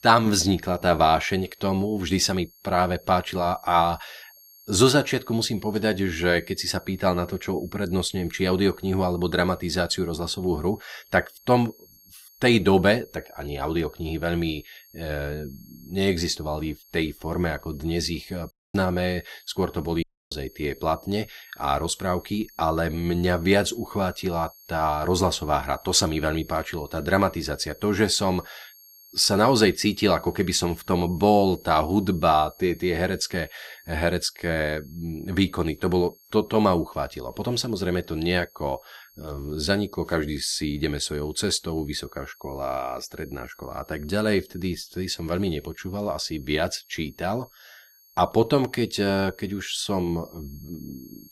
tam vznikla tá vášeň k tomu, vždy sa mi práve páčila a zo začiatku musím povedať, že keď si sa pýtal na to, čo uprednostňujem, či audioknihu alebo dramatizáciu rozhlasovú hru, tak v tom v tej dobe tak ani audioknihy veľmi. E, neexistovali v tej forme, ako dnes ich poznáme, skôr to boli naozaj tie platne a rozprávky, ale mňa viac uchvatila tá rozhlasová hra, to sa mi veľmi páčilo, tá dramatizácia, to, že som sa naozaj cítila, ako keby som v tom bol, tá hudba, tie, tie herecké, herecké výkony. To, bolo, to, to ma uchvátilo. Potom samozrejme to nejako zaniklo, každý si ideme svojou cestou, vysoká škola, stredná škola a tak ďalej. Vtedy, vtedy som veľmi nepočúval, asi viac čítal. A potom, keď, keď už som